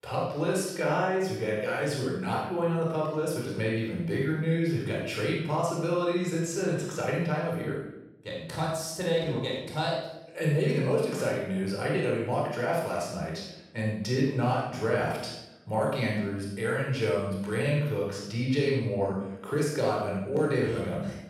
pup list guys. We've got guys who are not going on the pup list, which is maybe even bigger news. We've got trade possibilities. It's an it's exciting time of year. Getting cuts today. People are getting cut. And maybe the most exciting news: I did a mock draft last night and did not draft Mark Andrews, Aaron Jones, Brandon Cooks, DJ Moore, Chris Godwin, or David Montgomery.